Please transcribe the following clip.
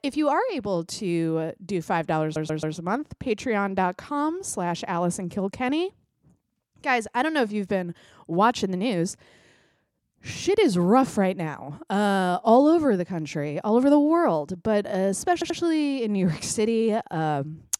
if you are able to do $5 a month patreon.com slash allison kilkenny guys i don't know if you've been watching the news shit is rough right now uh, all over the country all over the world but uh, especially in new york city uh,